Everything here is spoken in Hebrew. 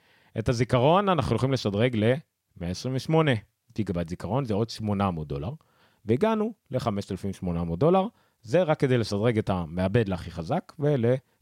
את הזיכרון אנחנו יכולים לסדרג ל-128 דיגבת זיכרון, זה עוד 800 דולר, והגענו ל-5,800 דולר, זה רק כדי לסדרג את המעבד להכי חזק ול-128